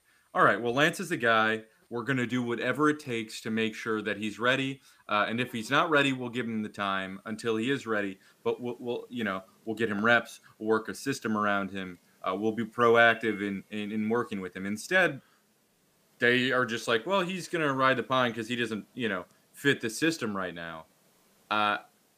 all right well lance is a guy we're gonna do whatever it takes to make sure that he's ready. Uh, and if he's not ready, we'll give him the time until he is ready. But we'll, we'll you know, we'll get him reps, we'll work a system around him. Uh, we'll be proactive in, in, in working with him. Instead, they are just like, well, he's gonna ride the pine because he doesn't, you know, fit the system right now. Uh,